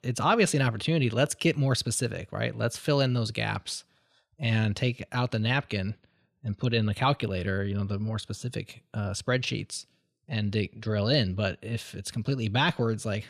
it's obviously an opportunity. Let's get more specific, right? Let's fill in those gaps and take out the napkin and put in the calculator you know the more specific uh, spreadsheets and they drill in but if it's completely backwards like